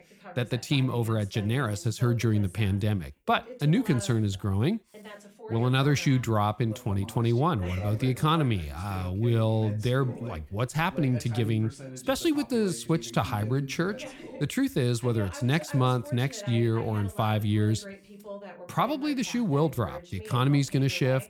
that the team over at Generis has heard during the pandemic. But a new concern is growing. Will another shoe drop in 2021? What about the economy? Uh, Will there, like, what's happening to giving, especially with the switch to hybrid church? The truth is, whether it's next month, next year, or in five years, Probably the shoe will drop. The economy is going to shift.